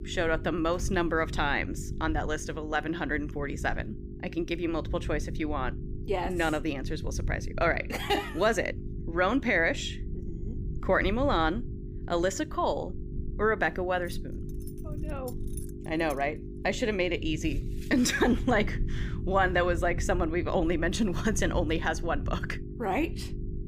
showed up the most number of times on that list of 1,147? I can give you multiple choice if you want. Yes. None of the answers will surprise you. All right. Was it? Roan Parrish, mm-hmm. Courtney Milan, Alyssa Cole, or Rebecca Weatherspoon? Oh, no. I know, right? I should have made it easy and done like one that was like someone we've only mentioned once and only has one book. Right?